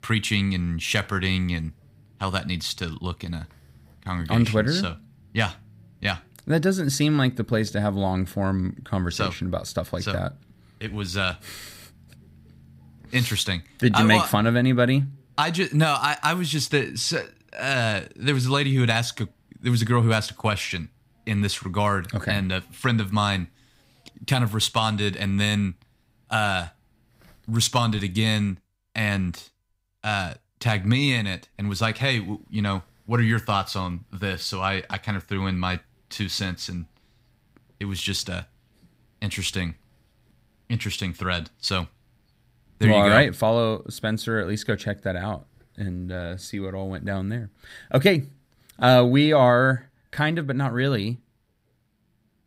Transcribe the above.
preaching and shepherding and that needs to look in a congregation on twitter so yeah yeah that doesn't seem like the place to have long form conversation so, about stuff like so that it was uh interesting did you I, make I, fun of anybody i just no i i was just a, uh there was a lady who had asked a, there was a girl who asked a question in this regard okay. and a friend of mine kind of responded and then uh responded again and uh tagged me in it and was like hey w- you know what are your thoughts on this so i i kind of threw in my two cents and it was just a interesting interesting thread so there well, you go all right follow spencer at least go check that out and uh, see what all went down there okay uh, we are kind of but not really